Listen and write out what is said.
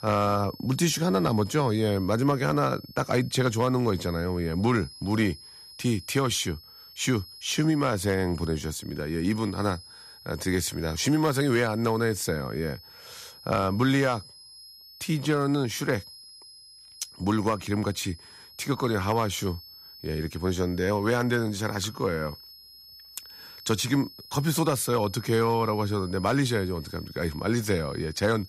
아~ 물티슈 하나 남았죠 예 마지막에 하나 딱 제가 좋아하는 거 있잖아요 예물 물이 티 티어슈 슈 슈미마생 보내주셨습니다 예 이분 하나 드리겠습니다 슈미마생이 왜안 나오나 했어요 예 아, 물리학 티저는 슈렉 물과 기름같이 티격거리 하와슈 예 이렇게 보내셨는데요 왜안 되는지 잘 아실 거예요. 저 지금 커피 쏟았어요. 어떻게요?라고 해 하셨는데 말리셔야죠. 어떻게 합니까? 말리세요. 예, 자연